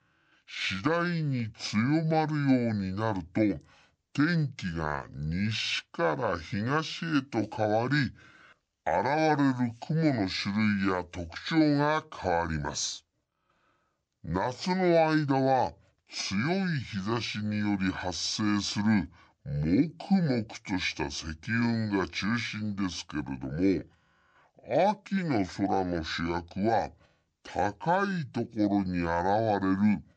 次第に強まるようになると天気が西から東へと変わり現れる雲の種類や特徴が変わります夏の間は強い日差しにより発生する黙々とした積雲が中心ですけれども秋の空の主役は高いところに現れる